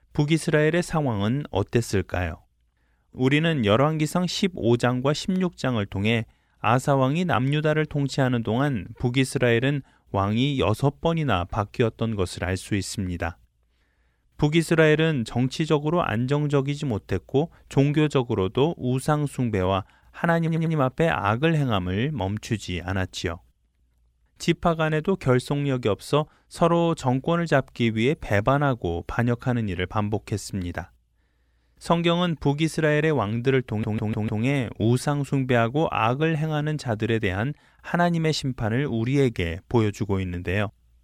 북이스라엘의 상황은 어땠을까요? 우리는 열왕기상 15장과 16장을 통해 아사 왕이 남유다를 통치하는 동안 북이스라엘은 왕이 여섯 번이나 바뀌었던 것을 알수 있습니다. 북이스라엘은 정치적으로 안정적이지 못했고 종교적으로도 우상숭배와 하나님 앞에 악을 행함을 멈추지 않았지요. 집파간에도 결속력이 없어 서로 정권을 잡기 위해 배반하고 반역하는 일을 반복했습니다. 성경은 북이스라엘의 왕들을 통해 우상숭배하고 악을 행하는 자들에 대한 하나님의 심판을 우리에게 보여주고 있는데요.